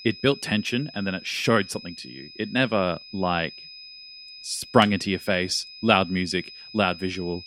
it built tension and then it showed something to you. It never like sprung into your face, loud music, loud visual.